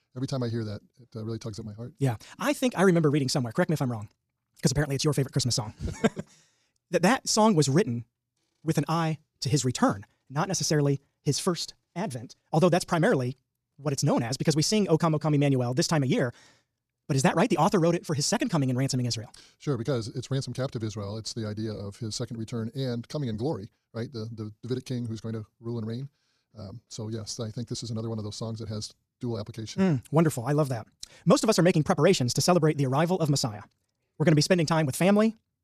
every time I hear that it uh, really tugs at my heart. Yeah. I think I remember reading somewhere, correct me if I'm wrong, because apparently it's your favorite Christmas song. that that song was written with an eye to his return, not necessarily his first advent, although that's primarily what it's known as because we sing O Come, O Come, Emmanuel this time of year. But is that right? The author wrote it for his second coming in ransoming Israel. Sure, because it's ransom captive Israel. It's the idea of his second return and coming in glory, right? The, the Davidic king who's going to rule and reign. Um, so yes, I think this is another one of those songs that has dual application. Mm, wonderful. I love that. Most of us are making preparations to celebrate the arrival of Messiah. We're going to be spending time with family,